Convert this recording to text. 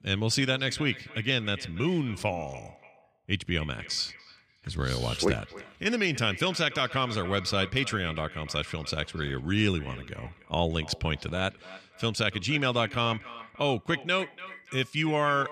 And we'll see that next week. Again, that's Moonfall. HBO Max is where you'll watch Sweet. that. In the meantime, filmsack.com is our website. Patreon.com slash filmsacks where you really want to go. All links point to that. Filmsack at gmail.com. Oh, quick note if you are